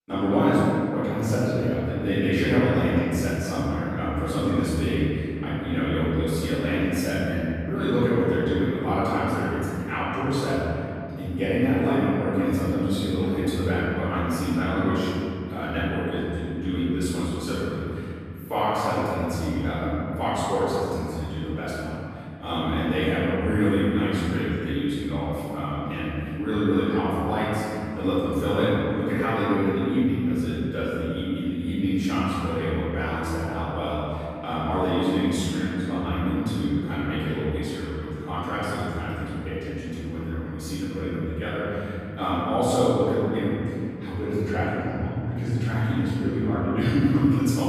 number one is what kind of set do they have they, they, they should have a landing set somewhere uh, for something this big I, you know you'll you'll see a landing set and really look at what they're doing a lot of times there it's an outdoor set in getting that lighting working, and sometimes you'll see a little hint to the back behind the scenes. I don't know which uh, network is do- doing this one specifically, fox has a tendency um, fox sports has a tendency to do the best one um, and they have a really nice rig that they use in golf um, and it's really really powerful lights that let them fill in look at how they do it in the evening does it does the e- in the evening shots were they able to balance that out well um, are they using any scrims behind them to kind of make it a little easier with the contrast those are the kind of things we pay attention to when they're when we see them putting them together um, also look at you know how good is the tracking on the ball? Because the tracking is really hard to do. like it's